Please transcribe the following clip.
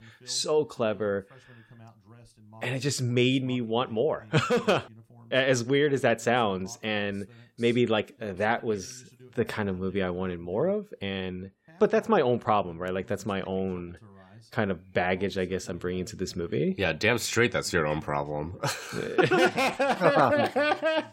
so clever and it just made me want more as weird as that sounds and maybe like that was the kind of movie i wanted more of and but that's my own problem right like that's my own kind of baggage i guess i'm bringing to this movie yeah damn straight that's your own problem